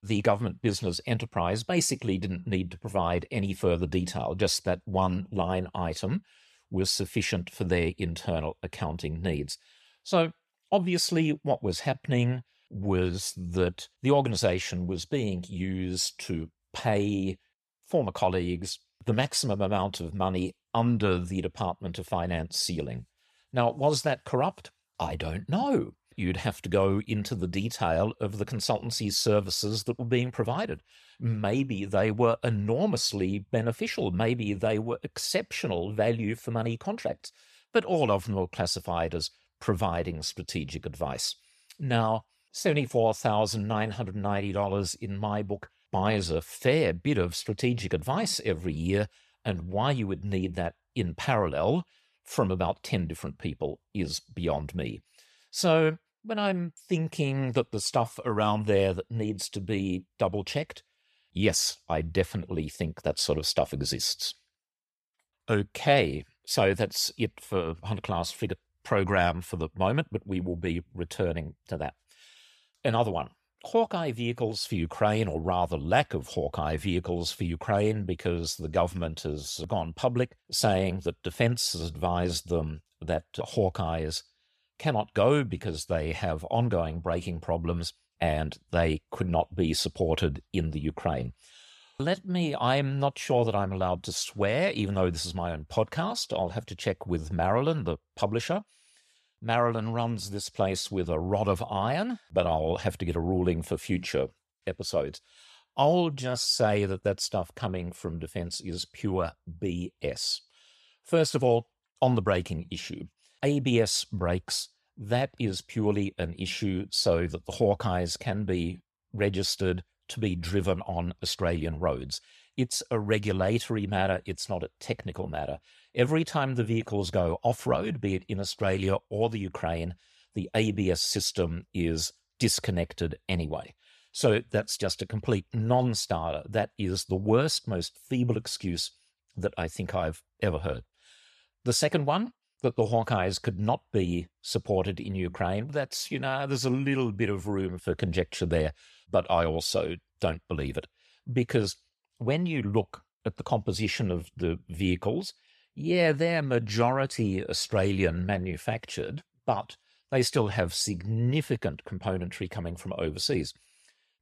The government business enterprise basically didn't need to provide any further detail, just that one line item was sufficient for their internal accounting needs. So, obviously, what was happening was that the organization was being used to pay former colleagues the maximum amount of money under the Department of Finance ceiling. Now, was that corrupt? I don't know. You'd have to go into the detail of the consultancy services that were being provided. Maybe they were enormously beneficial. Maybe they were exceptional value for money contracts, but all of them were classified as providing strategic advice. Now, $74,990 in my book buys a fair bit of strategic advice every year. And why you would need that in parallel from about 10 different people is beyond me. So, when I'm thinking that the stuff around there that needs to be double checked, yes, I definitely think that sort of stuff exists. Okay, so that's it for Hunter Class Figure program for the moment, but we will be returning to that. Another one. Hawkeye vehicles for Ukraine, or rather lack of Hawkeye vehicles for Ukraine because the government has gone public saying that defense has advised them that Hawkeye is cannot go because they have ongoing breaking problems and they could not be supported in the Ukraine. Let me I'm not sure that I'm allowed to swear even though this is my own podcast. I'll have to check with Marilyn, the publisher. Marilyn runs this place with a rod of iron, but I'll have to get a ruling for future episodes. I'll just say that that stuff coming from defense is pure BS. First of all, on the breaking issue ABS brakes, that is purely an issue so that the Hawkeyes can be registered to be driven on Australian roads. It's a regulatory matter, it's not a technical matter. Every time the vehicles go off road, be it in Australia or the Ukraine, the ABS system is disconnected anyway. So that's just a complete non starter. That is the worst, most feeble excuse that I think I've ever heard. The second one, that the Hawkeyes could not be supported in Ukraine—that's you know there's a little bit of room for conjecture there, but I also don't believe it because when you look at the composition of the vehicles, yeah, they're majority Australian manufactured, but they still have significant componentry coming from overseas.